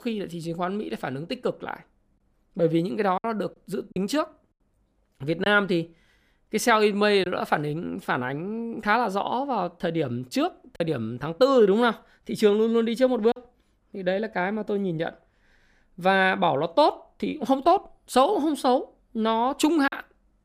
khi là thì chứng khoán mỹ đã phản ứng tích cực lại bởi vì những cái đó nó được dự tính trước Việt Nam thì cái sell in May nó đã phản ứng phản ánh khá là rõ vào thời điểm trước thời điểm tháng tư đúng không? Thị trường luôn luôn đi trước một bước thì đấy là cái mà tôi nhìn nhận và bảo nó tốt thì cũng không tốt xấu cũng không xấu nó trung hạn